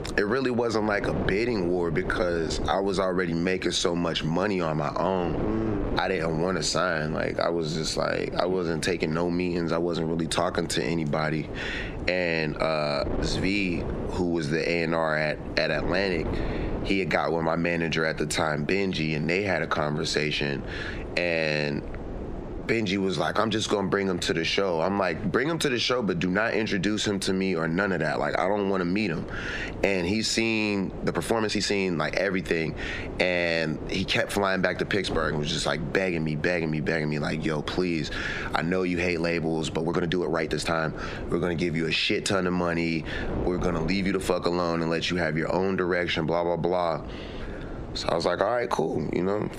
it really wasn't like a bidding war because i was already making so much money on my own mm. i didn't want to sign like i was just like i wasn't taking no meetings i wasn't really talking to anybody and uh, Zvi, who was the a&r at, at atlantic he had got with my manager at the time benji and they had a conversation and benji was like i'm just gonna bring him to the show i'm like bring him to the show but do not introduce him to me or none of that like i don't want to meet him and he's seen the performance. He's seen like everything, and he kept flying back to Pittsburgh and was just like begging me, begging me, begging me, like yo, please. I know you hate labels, but we're gonna do it right this time. We're gonna give you a shit ton of money. We're gonna leave you the fuck alone and let you have your own direction. Blah blah blah. So I was like, all right, cool. You know,